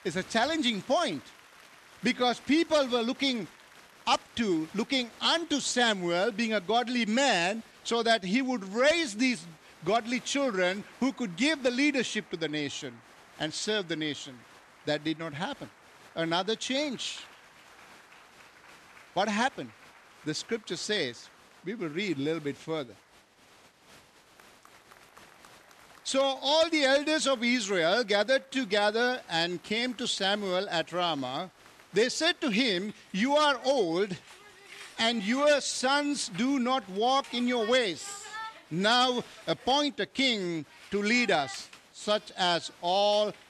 it's a challenging point because people were looking. Up to looking unto Samuel being a godly man, so that he would raise these godly children who could give the leadership to the nation and serve the nation. That did not happen. Another change. What happened? The scripture says, we will read a little bit further. So all the elders of Israel gathered together and came to Samuel at Ramah. They said to him, You are old and your sons do not walk in your ways. Now appoint a king to lead us, such as all